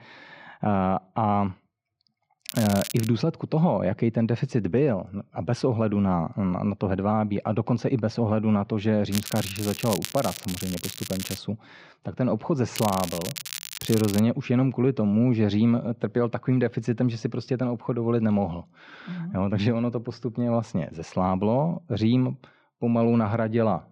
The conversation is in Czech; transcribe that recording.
A, a i v důsledku toho, jaký ten deficit byl, a bez ohledu na, na, na to hedvábí, a dokonce i bez ohledu na to, že římská říše začala upadat samozřejmě postupem času, tak ten obchod zeslábil. přirozeně už jenom kvůli tomu, že řím trpěl takovým deficitem, že si prostě ten obchod dovolit nemohl. Uh-huh. Jo, takže ono to postupně vlastně zesláblo. Řím pomalu nahradila